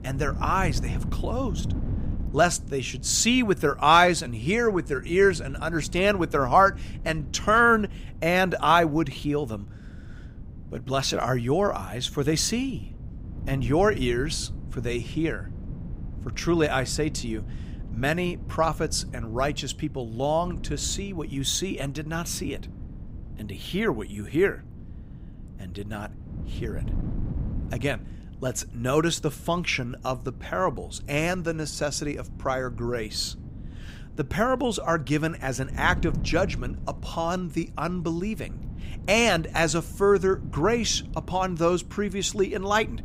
and their eyes they have closed, lest they should see with their eyes, and hear with their ears, and understand with their heart, and turn, and I would heal them. But blessed are your eyes, for they see, and your ears, for they hear. For truly I say to you, many prophets and righteous people long to see what you see and did not see it, and to hear what you hear and did not hear it. Again, let's notice the function of the parables and the necessity of prior grace. The parables are given as an act of judgment upon the unbelieving and as a further grace upon those previously enlightened.